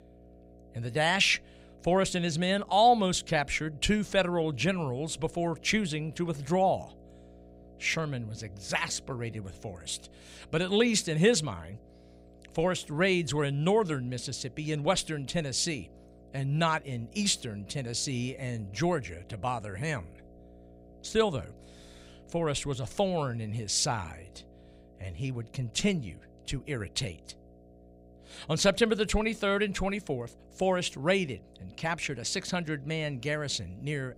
In the dash, Forrest and his men almost captured two Federal generals before choosing to withdraw. Sherman was exasperated with Forrest, but at least in his mind, Forrest's raids were in northern Mississippi and western Tennessee, and not in eastern Tennessee and Georgia to bother him. Still, though, Forrest was a thorn in his side, and he would continue to irritate on september the 23rd and 24th forrest raided and captured a 600-man garrison near